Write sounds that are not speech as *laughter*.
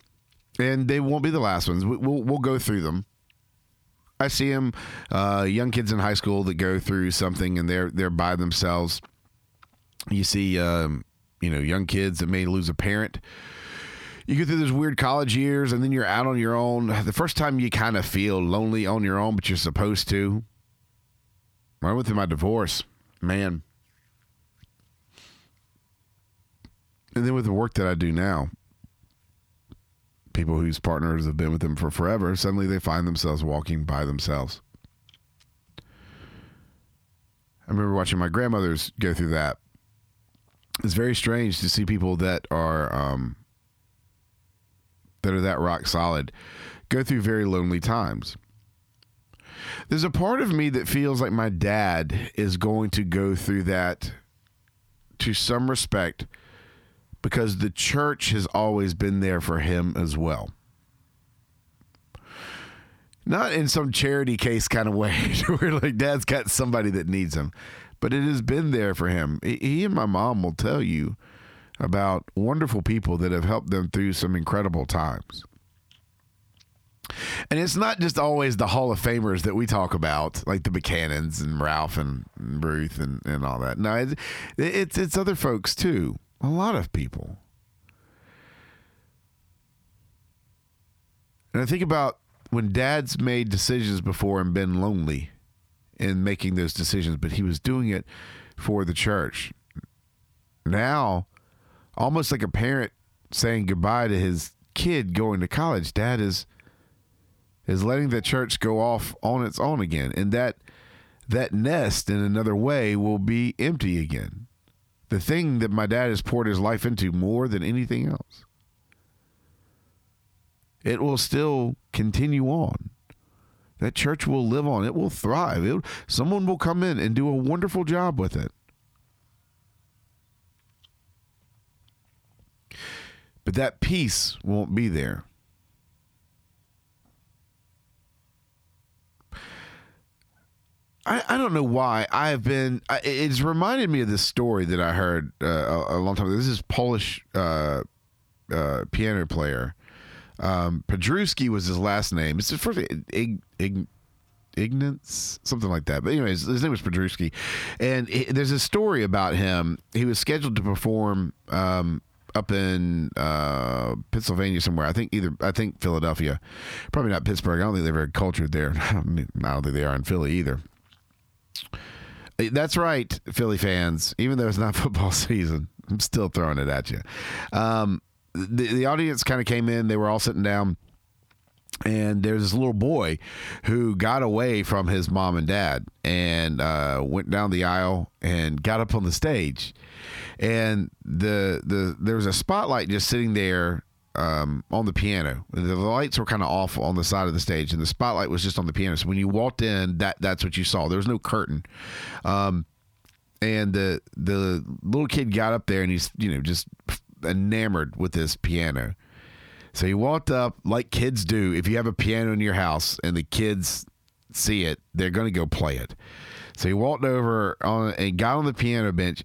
and they won't be the last ones we'll, we'll, we'll go through them i see them uh, young kids in high school that go through something and they're, they're by themselves. You see, um, you know, young kids that may lose a parent. You go through those weird college years and then you're out on your own. The first time you kind of feel lonely on your own, but you're supposed to. I went through my divorce, man. And then with the work that I do now, people whose partners have been with them for forever, suddenly they find themselves walking by themselves i remember watching my grandmothers go through that it's very strange to see people that are um, that are that rock solid go through very lonely times there's a part of me that feels like my dad is going to go through that to some respect because the church has always been there for him as well not in some charity case kind of way *laughs* where like dad's got somebody that needs him, but it has been there for him. He and my mom will tell you about wonderful people that have helped them through some incredible times. And it's not just always the Hall of Famers that we talk about, like the Buchanans and Ralph and Ruth and, and all that. No, it's, it's, it's other folks too. A lot of people. And I think about when dad's made decisions before and been lonely in making those decisions but he was doing it for the church now almost like a parent saying goodbye to his kid going to college dad is is letting the church go off on its own again and that that nest in another way will be empty again the thing that my dad has poured his life into more than anything else it will still continue on. That church will live on. It will thrive. It will, someone will come in and do a wonderful job with it. But that peace won't be there. I I don't know why I have been. It's reminded me of this story that I heard uh, a long time ago. This is Polish uh, uh, piano player. Um Padrewski was his last name. It's his first Ig, Ig, ign Something like that. But anyways, his name was Pedruski. And he, there's a story about him. He was scheduled to perform um up in uh Pennsylvania somewhere. I think either I think Philadelphia. Probably not Pittsburgh. I don't think they're very cultured there. I don't think they are in Philly either. That's right, Philly fans. Even though it's not football season. I'm still throwing it at you. Um the, the audience kind of came in. They were all sitting down, and there's this little boy who got away from his mom and dad and uh, went down the aisle and got up on the stage. And the the there was a spotlight just sitting there um, on the piano. The lights were kind of off on the side of the stage, and the spotlight was just on the piano. So when you walked in, that that's what you saw. There was no curtain. Um, and the the little kid got up there, and he's you know just. Enamored with this piano. So he walked up like kids do. If you have a piano in your house and the kids see it, they're going to go play it. So he walked over on, and got on the piano bench